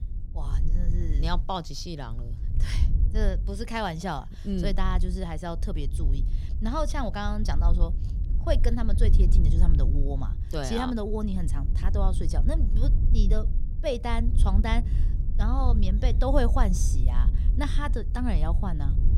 ，哇，真的是你要抱起细狼了，对。这個、不是开玩笑啊、嗯，所以大家就是还是要特别注意。然后像我刚刚讲到说，会跟他们最贴近的就是他们的窝嘛。对、啊，其实他们的窝你很长，他都要睡觉。那不，你的被单、床单，然后棉被都会换洗啊。那他的当然也要换呢、啊嗯